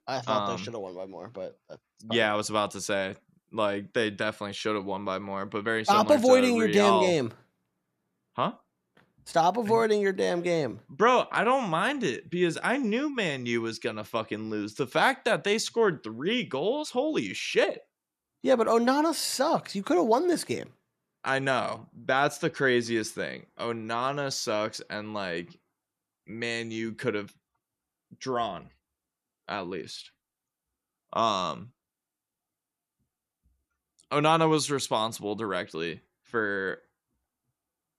i thought um, they should have won by more but yeah i was about to say like they definitely should have won by more but very stop avoiding to Real. your damn game huh stop avoiding your damn game bro i don't mind it because i knew man you was gonna fucking lose the fact that they scored three goals holy shit yeah but onana sucks you could have won this game I know that's the craziest thing. Onana sucks and like man you could have drawn at least. um Onana was responsible directly for